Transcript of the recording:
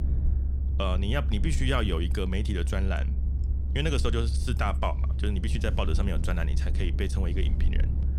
呃，你要你必须要有一个媒体的专栏，因为那个时候就是四大报嘛，就是你必须在报纸上面有专栏，你才可以被称为一个影评人